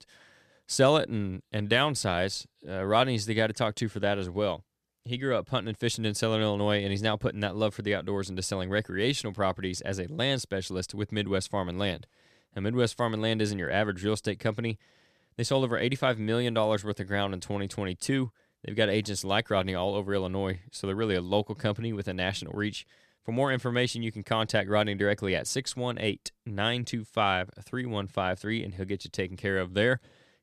sell it and, and downsize. Uh, Rodney's the guy to talk to for that as well. He grew up hunting and fishing in southern Illinois and he's now putting that love for the outdoors into selling recreational properties as a land specialist with Midwest Farm and Land. And Midwest Farm and Land isn't your average real estate company. They sold over $85 million worth of ground in 2022. They've got agents like Rodney all over Illinois. So they're really a local company with a national reach. For more information, you can contact Rodney directly at 618 925 3153 and he'll get you taken care of there.